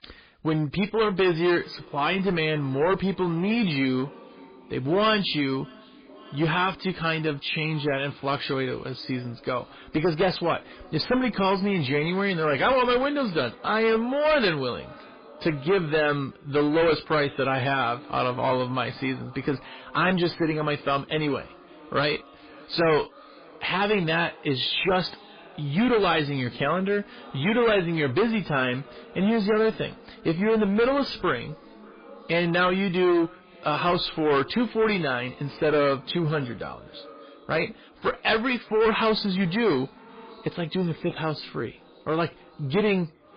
When people are busier, supply and demand, more people need you. They want you. You have to kind of change that and fluctuate it as seasons go. Because guess what? If somebody calls me in January and they're like, I want my windows done, I am more than willing to give them the lowest price that I have out of all of my seasons because I'm just sitting on my thumb anyway, right? So having that is just utilizing your calendar, utilizing your busy time. And here's the other thing if you're in the middle of spring and now you do. A house for $249 instead of $200, right? For every four houses you do, it's like doing a fifth house free or like getting